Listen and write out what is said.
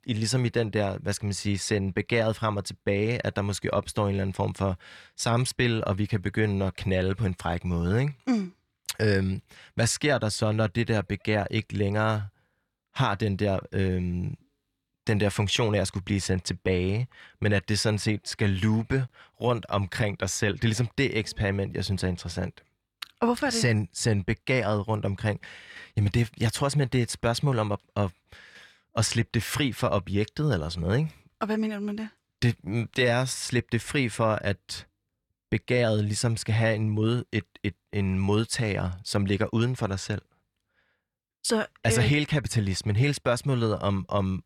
ligesom i den der, hvad skal man sige, sende begæret frem og tilbage, at der måske opstår en eller anden form for samspil, og vi kan begynde at knalde på en fræk måde. Ikke? Mm. Øhm, hvad sker der så, når det der begær ikke længere har den der øhm, den der funktion af at skulle blive sendt tilbage, men at det sådan set skal lube rundt omkring dig selv. Det er ligesom det eksperiment, jeg synes er interessant. Og hvorfor er det? Send, send begæret rundt omkring. Jamen, det er, jeg tror simpelthen, det er et spørgsmål om at, at, at, slippe det fri for objektet eller sådan noget, ikke? Og hvad mener du med det? Det, det er at slippe det fri for, at begæret ligesom skal have en, mod, et, et, en modtager, som ligger uden for dig selv. Så, øh... Altså hele kapitalismen, hele spørgsmålet om, om,